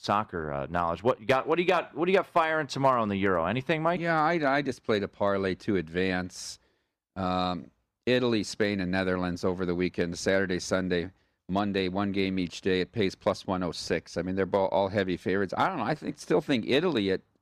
soccer uh, knowledge. What you got? What do you got? What do you got firing tomorrow in the Euro? Anything, Mike? Yeah, I I just played a parlay to advance. Um, Italy, Spain, and Netherlands over the weekend, Saturday, Sunday, Monday, one game each day. It pays plus 106. I mean, they're all heavy favorites. I don't know. I think, still think Italy